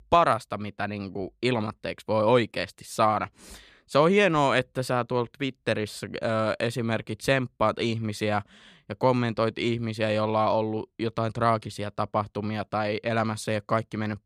parasta, mitä niinku ilmatteeksi voi oikeasti saada. Se on hienoa, että sä tuolla Twitterissä äh, esimerkiksi tsemppaat ihmisiä ja kommentoit ihmisiä, jolla on ollut jotain traagisia tapahtumia tai elämässä ei ole kaikki mennyt